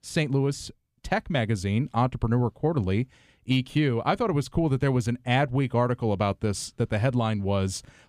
St. Louis Tech Magazine, Entrepreneur Quarterly, EQ. I thought it was cool that there was an ad week article about this that the headline was